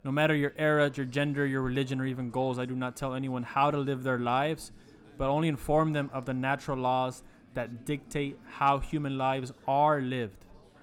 No matter your era, your gender, your religion, or even goals, I do not tell anyone how to live their lives, but only inform them of the natural laws that dictate how human lives are lived.